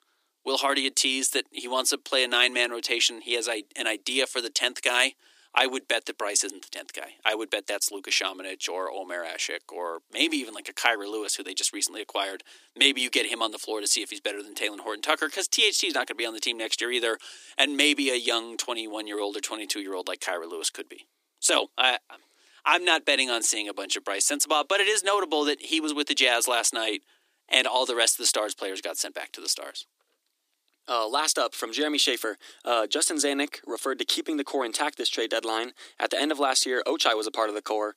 Will Hardy had teased that he wants to play a nine man rotation, he has an idea for the 10th guy. I would bet that Bryce isn't the tenth guy. I would bet that's Luka Shamanich or Omer Asik or maybe even like a Kyra Lewis who they just recently acquired. Maybe you get him on the floor to see if he's better than Taylon Horton Tucker because THT is not going to be on the team next year either. And maybe a young twenty-one year old or twenty-two year old like Kyra Lewis could be. So I, I'm not betting on seeing a bunch of Bryce Sensabaugh. But it is notable that he was with the Jazz last night, and all the rest of the Stars players got sent back to the Stars. Uh, last up from Jeremy Schaefer, uh, Justin Zanick referred to keeping the core intact this trade deadline. At the end of last year, Ochai was a part of the core.